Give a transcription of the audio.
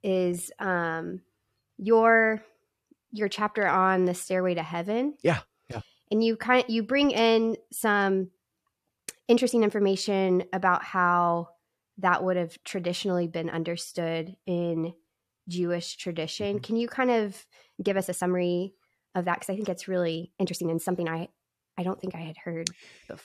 is um your your chapter on the stairway to heaven. Yeah. Yeah. And you kind of, you bring in some interesting information about how that would have traditionally been understood in Jewish tradition. Mm-hmm. Can you kind of give us a summary of that? Because I think it's really interesting and something I, I don't think I had heard